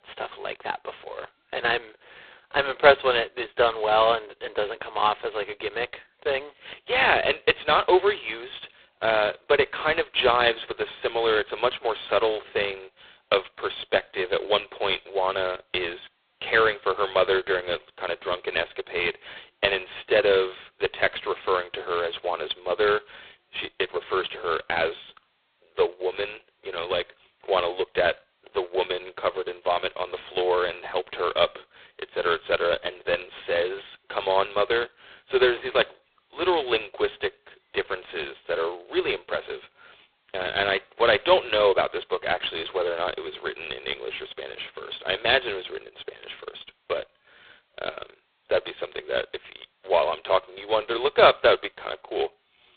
stuff like that before, and I'm, I'm impressed when it is done well and and doesn't come off as like a gimmick thing. Yeah, and it's not overused, uh, but it kind of jives with a similar. It's a much more subtle thing of perspective. At one point, Juana is caring for her mother during a kind of drunken escapade, and instead of the text referring to her as Juana's mother. She, it refers to her as the woman, you know like Juana looked at the woman covered in vomit on the floor and helped her up, etc cetera, etc cetera, and then says, "Come on mother. So there's mm-hmm. these like literal linguistic differences that are really impressive uh, and I what I don't know about this book actually is whether or not it was written in English or Spanish first. I imagine it was written in Spanish first, but um, that'd be something that if you, while I'm talking you wonder, look up, that would be kind of cool.